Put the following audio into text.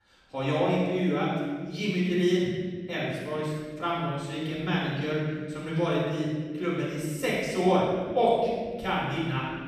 har jag intervjuat Jimmy Tillin, Elfsborgs framgångsrika manager som nu varit i klubben i sex år och kan vinna